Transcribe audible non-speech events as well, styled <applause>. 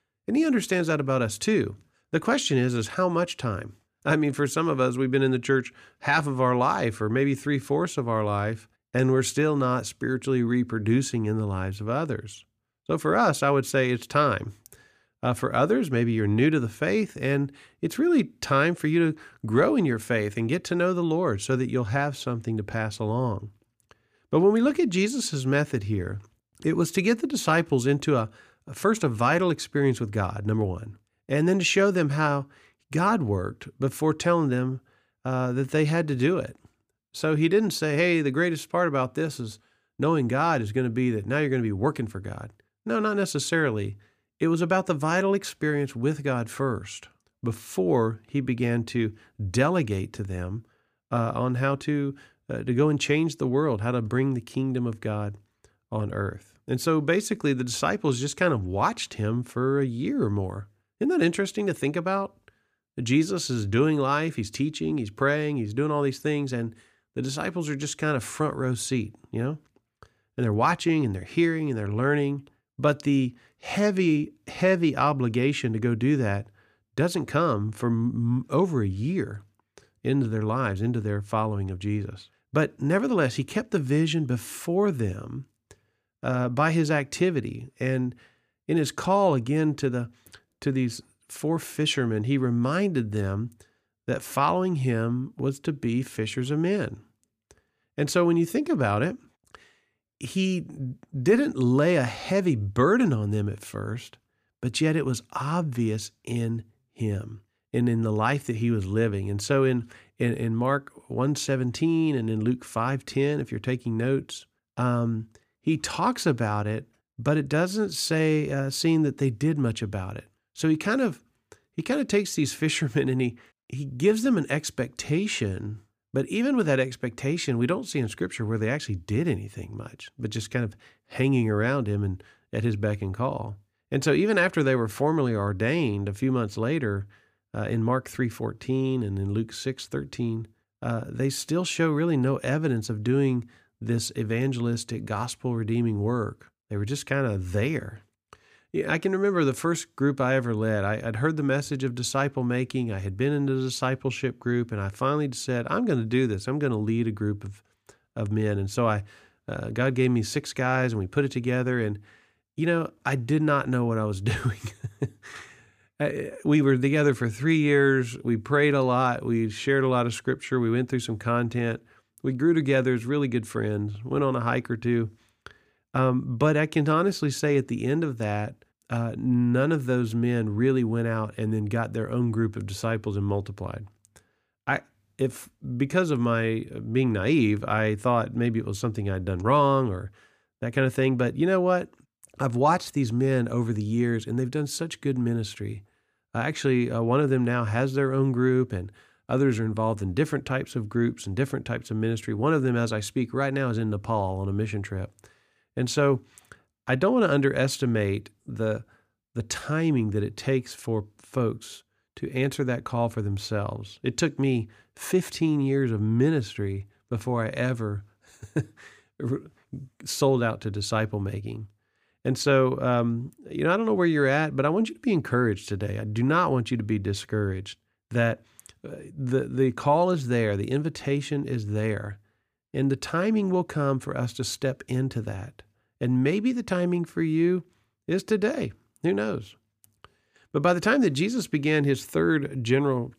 And he understands that about us too. The question is, is how much time? I mean, for some of us, we've been in the church half of our life or maybe three fourths of our life, and we're still not spiritually reproducing in the lives of others. So for us, I would say it's time. Uh, for others, maybe you're new to the faith, and it's really time for you to grow in your faith and get to know the Lord, so that you'll have something to pass along. But when we look at Jesus' method here, it was to get the disciples into a first a vital experience with God, number one, and then to show them how God worked before telling them uh, that they had to do it. So he didn't say, "Hey, the greatest part about this is knowing God is going to be that now you're going to be working for God." No, not necessarily. It was about the vital experience with God first, before He began to delegate to them uh, on how to uh, to go and change the world, how to bring the kingdom of God on earth. And so, basically, the disciples just kind of watched Him for a year or more. Isn't that interesting to think about? Jesus is doing life, He's teaching, He's praying, He's doing all these things, and the disciples are just kind of front row seat, you know, and they're watching and they're hearing and they're learning. But the heavy, heavy obligation to go do that doesn't come for over a year into their lives, into their following of Jesus. But nevertheless, he kept the vision before them uh, by his activity and in his call again to the to these four fishermen. He reminded them that following him was to be fishers of men. And so, when you think about it. He didn't lay a heavy burden on them at first, but yet it was obvious in him and in the life that he was living. And so, in in, in Mark 1.17 and in Luke five ten, if you're taking notes, um, he talks about it, but it doesn't say uh, seeing that they did much about it. So he kind of he kind of takes these fishermen and he he gives them an expectation. But even with that expectation, we don't see in Scripture where they actually did anything much, but just kind of hanging around him and at his beck and call. And so even after they were formally ordained a few months later uh, in Mark 3:14 and in Luke 6:13, uh, they still show really no evidence of doing this evangelistic gospel redeeming work. They were just kind of there. Yeah, I can remember the first group I ever led. I, I'd heard the message of disciple making. I had been in the discipleship group, and I finally said, I'm going to do this. I'm going to lead a group of of men. And so I, uh, God gave me six guys, and we put it together. And, you know, I did not know what I was doing. <laughs> we were together for three years. We prayed a lot. We shared a lot of scripture. We went through some content. We grew together as really good friends, went on a hike or two. Um, but i can honestly say at the end of that uh, none of those men really went out and then got their own group of disciples and multiplied. I, if because of my being naive i thought maybe it was something i'd done wrong or that kind of thing but you know what i've watched these men over the years and they've done such good ministry uh, actually uh, one of them now has their own group and others are involved in different types of groups and different types of ministry one of them as i speak right now is in nepal on a mission trip. And so I don't want to underestimate the, the timing that it takes for folks to answer that call for themselves. It took me 15 years of ministry before I ever <laughs> sold out to disciple making. And so, um, you know, I don't know where you're at, but I want you to be encouraged today. I do not want you to be discouraged that the, the call is there. The invitation is there. And the timing will come for us to step into that. And maybe the timing for you is today. Who knows? But by the time that Jesus began his third general